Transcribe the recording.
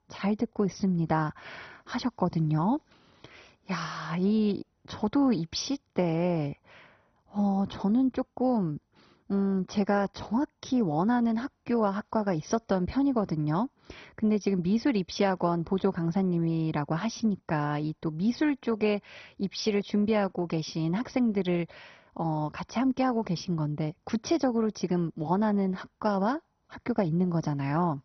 잘 듣고 있습니다. 하셨거든요. 야, 이, 저도 입시 때, 어, 저는 조금, 음, 제가 정확히 원하는 학교와 학과가 있었던 편이거든요. 근데 지금 미술입시학원 보조 강사님이라고 하시니까, 이또 미술 쪽에 입시를 준비하고 계신 학생들을, 어, 같이 함께하고 계신 건데, 구체적으로 지금 원하는 학과와 학교가 있는 거잖아요.